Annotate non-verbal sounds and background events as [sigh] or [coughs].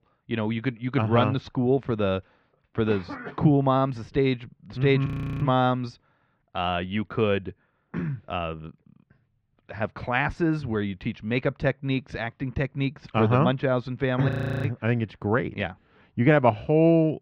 You know, you could you could uh-huh. run the school for the for those cool moms the stage stage mm-hmm. moms uh, you could uh, have classes where you teach makeup techniques acting techniques uh-huh. for the munchausen family [coughs] I think it's great yeah you could have a whole